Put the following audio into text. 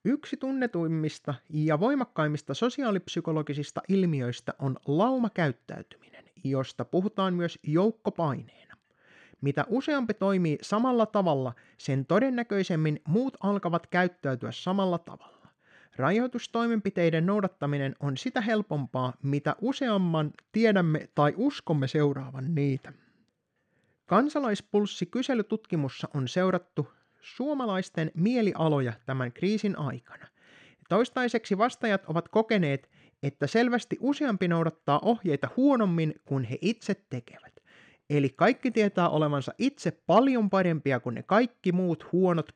Yksi tunnetuimmista ja voimakkaimmista sosiaalipsykologisista ilmiöistä on laumakäyttäytyminen, josta puhutaan myös joukkopaineena. Mitä useampi toimii samalla tavalla, sen todennäköisemmin muut alkavat käyttäytyä samalla tavalla. Rajoitustoimenpiteiden noudattaminen on sitä helpompaa, mitä useamman tiedämme tai uskomme seuraavan niitä. Kansalaispulssi kyselytutkimuksessa on seurattu Suomalaisten mielialoja tämän kriisin aikana. Toistaiseksi vastajat ovat kokeneet, että selvästi useampi noudattaa ohjeita huonommin kuin he itse tekevät. Eli kaikki tietää olevansa itse paljon parempia kuin ne kaikki muut huonot,